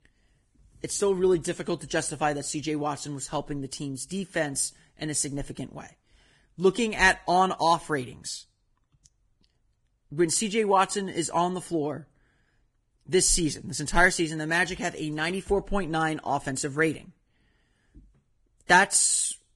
it's still really difficult to justify that CJ Watson was helping the team's defense in a significant way. Looking at on off ratings, when CJ Watson is on the floor this season, this entire season, the Magic have a 94.9 offensive rating. That's